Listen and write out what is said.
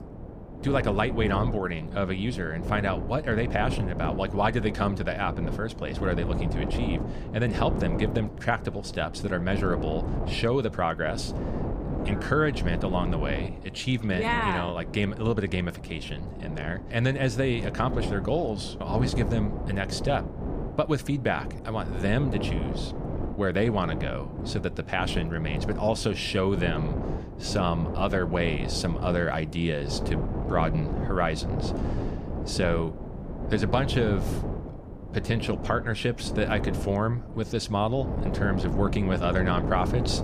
do like a lightweight onboarding of a user and find out what are they passionate about? Like, why did they come to the app in the first place? What are they looking to achieve? And then help them, give them tractable steps that are measurable, show the progress. Yeah. encouragement along the way, achievement, yeah. you know, like game a little bit of gamification in there. And then as they accomplish their goals, I'll always give them a next step, but with feedback. I want them to choose where they want to go so that the passion remains, but also show them some other ways, some other ideas to broaden horizons. So there's a bunch of Potential partnerships that I could form with this model in terms of working with other nonprofits